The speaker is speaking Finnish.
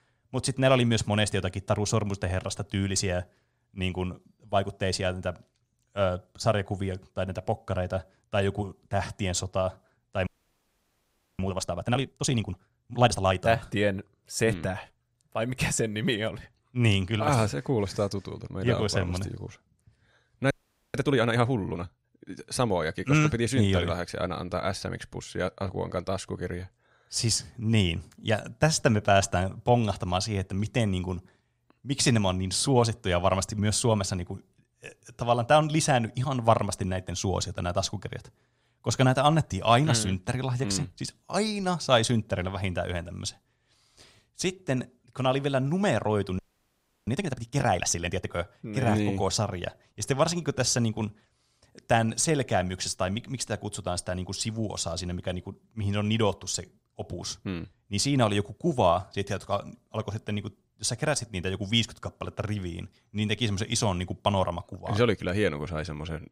Mutta sitten näillä oli myös monesti jotakin Taru Sormusten herrasta tyylisiä niinku vaikutteisia niitä, ö, sarjakuvia tai näitä pokkareita tai joku tähtien sota tai muuta vastaavaa. Että oli tosi niinku laidasta laita. Tähtien setä, mm. vai mikä sen nimi oli? Niin, kyllä. Aha, se kuulostaa tutulta. Joku on näitä tuli aina ihan hulluna samojakin, koska piti mm, synttärilahjaksi niin, jo. aina antaa SMX-pussia akuonkan taskukirja. Siis niin, ja tästä me päästään pongahtamaan siihen, että miten niin kun, miksi ne on niin suosittuja, varmasti myös Suomessa, niin kun, tavallaan tämä on lisännyt ihan varmasti näiden suosiota nämä taskukirjat, koska näitä annettiin aina mm. synttärilahjaksi, mm. siis aina sai synttärillä vähintään yhden tämmöisen. Sitten, kun nämä oli vielä numeroitu, niin jotenkin näitä piti keräillä silleen, tiedättekö, niin. koko sarja. Ja sitten varsinkin, kun tässä niin kun tämän selkäämyksestä, tai mik, miksi tämä kutsutaan sitä niin kuin sivuosaa siinä, mikä niin kuin, mihin on nidottu se opus, hmm. niin siinä oli joku kuva, jotka alkoi sitten, niin kuin, jos sä keräsit niitä joku 50 kappaletta riviin, niin teki semmoisen ison niinku panoramakuvan. Se oli kyllä hieno, kun sai semmoisen,